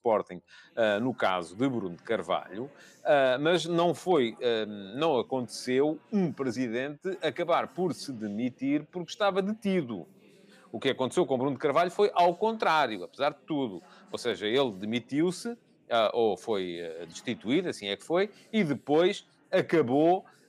uh, no caso de Bruno de Carvalho, uh, mas não foi, uh, não aconteceu um presidente acabar por se demitir porque estava detido. O que aconteceu com Bruno de Carvalho foi ao contrário, apesar de tudo. Ou seja, ele demitiu-se uh, ou foi uh, destituído, assim é que foi, e depois acabou